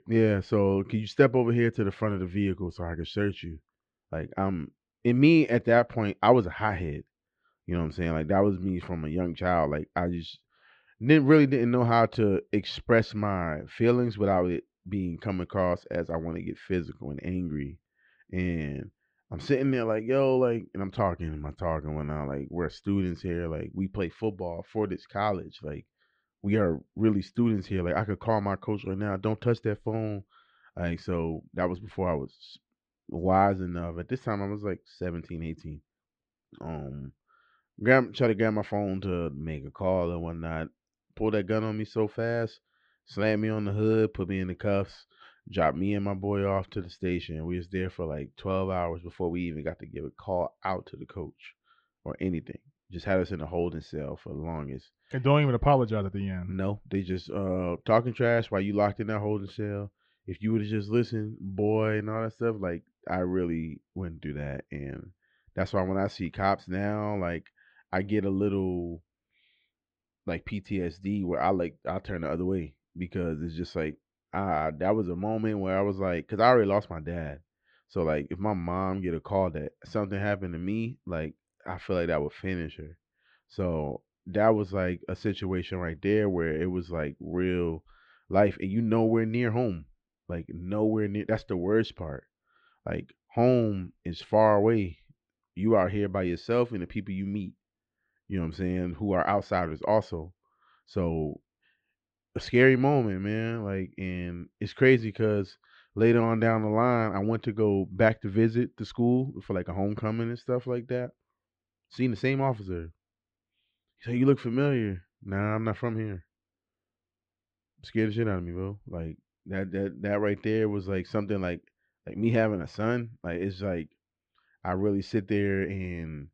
Yeah. So, can you step over here to the front of the vehicle so I can search you? Like, I'm in me at that point. I was a hothead. You know what I'm saying? Like, that was me from a young child. Like, I just didn't really didn't know how to express my feelings without it being come across as I want to get physical and angry. And I'm sitting there, like, yo, like, and I'm talking, and my talking went out. Like, we're students here. Like, we play football for this college. Like, we are really students here like I could call my coach right now. don't touch that phone like right, so that was before I was wise enough at this time I was like 17, 18 um grab, try to grab my phone to make a call and whatnot pull that gun on me so fast, Slammed me on the hood, put me in the cuffs, drop me and my boy off to the station we was there for like 12 hours before we even got to give a call out to the coach or anything. Just had us in a holding cell for the longest. And don't even apologize at the end. No, they just uh talking trash while you locked in that holding cell. If you would have just listened, boy, and all that stuff, like, I really wouldn't do that. And that's why when I see cops now, like, I get a little, like, PTSD where I, like, I turn the other way because it's just like, I, that was a moment where I was like, because I already lost my dad. So, like, if my mom get a call that something happened to me, like, I feel like that would finish her. So that was like a situation right there where it was like real life and you nowhere near home. Like nowhere near that's the worst part. Like home is far away. You are here by yourself and the people you meet, you know what I'm saying? Who are outsiders also. So a scary moment, man. Like and it's crazy because later on down the line, I went to go back to visit the school for like a homecoming and stuff like that. Seen the same officer. He said, like, you look familiar. Nah, I'm not from here. I'm scared the shit out of me, bro. Like that, that, that right there was like something like, like me having a son, like, it's like, I really sit there and